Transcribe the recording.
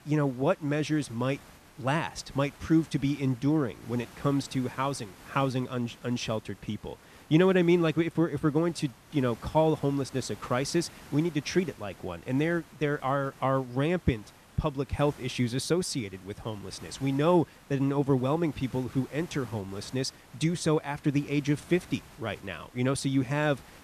you know what measures might last might prove to be enduring when it comes to housing housing un- unsheltered people you know what i mean like if we're if we're going to you know call homelessness a crisis we need to treat it like one and there there are are rampant Public health issues associated with homelessness. We know that an overwhelming people who enter homelessness do so after the age of fifty. Right now, you know, so you have